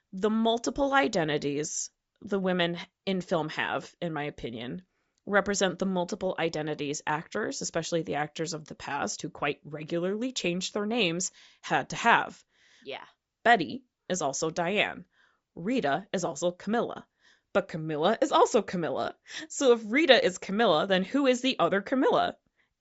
The multiple identities the women in film have, in my opinion, represent the multiple identities actors, especially the actors of the past who quite regularly changed their names, had to have. Yeah. Betty is also Diane. Rita is also Camilla. But Camilla is also Camilla. So if Rita is Camilla, then who is the other Camilla?